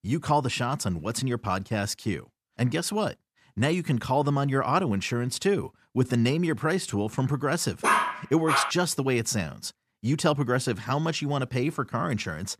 you call the shots on what's in your podcast queue. And guess what? Now you can call them on your auto insurance, too, with the Name Your Price tool from Progressive. It works just the way it sounds. You tell Progressive how much you want to pay for car insurance,